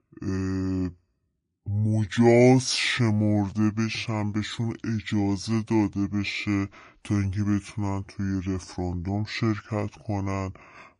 مجاز شمرده بشن بهشون اجازه داده بشه تا اینکه بتونن توی رفراندوم شرکت کنن